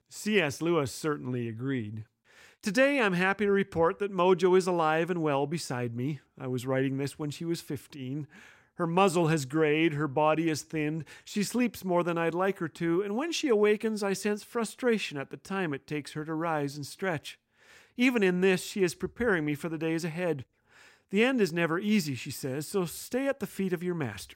C.S. Lewis certainly agreed. Today I'm happy to report that Mojo is alive and well beside me. I was writing this when she was 15 her muzzle has grayed her body is thinned she sleeps more than i'd like her to and when she awakens i sense frustration at the time it takes her to rise and stretch even in this she is preparing me for the days ahead the end is never easy she says so stay at the feet of your